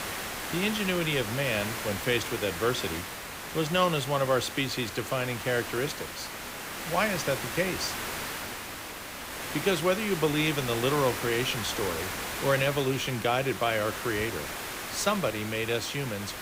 the ingenuity of man when faced with adversity was known as one of our species defining characteristics. Why is that the case? Because whether you believe in the literal creation story or an evolution guided by our Creator, somebody made us humans